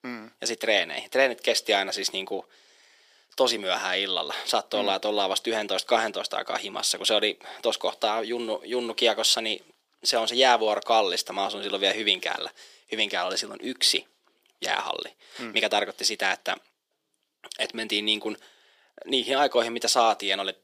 mm. ja sitten treeneihin. Treenit kesti aina siis niin kuin tosi myöhään illalla. Saattoi mm. olla, että ollaan vasta 11-12 aikaa himassa, kun se oli tuossa kohtaa junnu, kiekossa, niin se on se jäävuoro kallista. Mä asun silloin vielä Hyvinkäällä. Hyvinkäällä oli silloin yksi jäähalli, mm. mikä tarkoitti sitä, että – että mentiin niin kun, niihin aikoihin, mitä saatiin, ja ne oli,